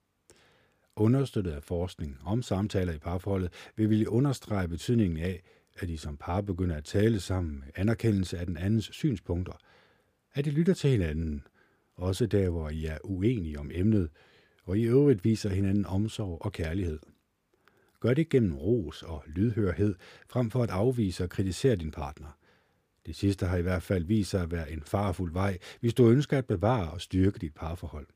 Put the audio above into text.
Understøttet af forskning om samtaler i parforholdet, vil vi understrege betydningen af, at I som par begynder at tale sammen med anerkendelse af den andens synspunkter, at I lytter til hinanden, også der, hvor I er uenige om emnet, og I øvrigt viser hinanden omsorg og kærlighed. Gør det gennem ros og lydhørhed, frem for at afvise og kritisere din partner. Det sidste har i hvert fald vist sig at være en farfuld vej, hvis du ønsker at bevare og styrke dit parforhold.